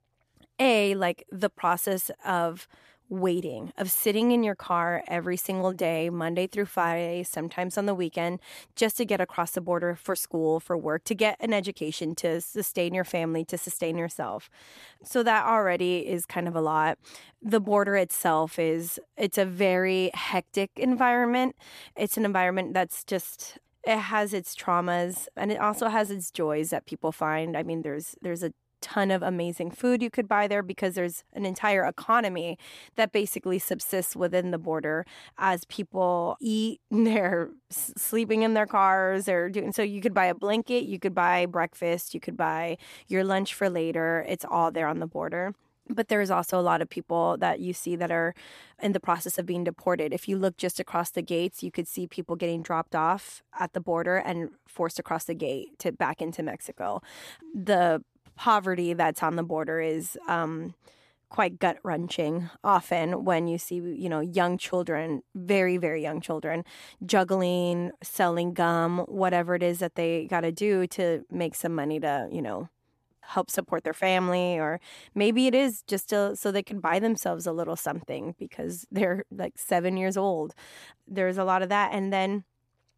a like the process of waiting of sitting in your car every single day monday through friday sometimes on the weekend just to get across the border for school for work to get an education to sustain your family to sustain yourself so that already is kind of a lot the border itself is it's a very hectic environment it's an environment that's just it has its traumas and it also has its joys that people find i mean there's there's a Ton of amazing food you could buy there because there's an entire economy that basically subsists within the border as people eat. And they're sleeping in their cars or doing so. You could buy a blanket. You could buy breakfast. You could buy your lunch for later. It's all there on the border. But there's also a lot of people that you see that are in the process of being deported. If you look just across the gates, you could see people getting dropped off at the border and forced across the gate to back into Mexico. The poverty that's on the border is um, quite gut wrenching often when you see you know young children very very young children juggling selling gum whatever it is that they got to do to make some money to you know help support their family or maybe it is just to, so they can buy themselves a little something because they're like seven years old there's a lot of that and then